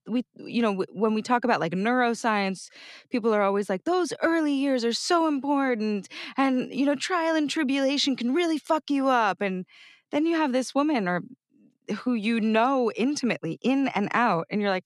we you know w- when we talk about like neuroscience people are always like those early years are so important and you know trial and tribulation can really fuck you up and then you have this woman or who you know intimately in and out and you're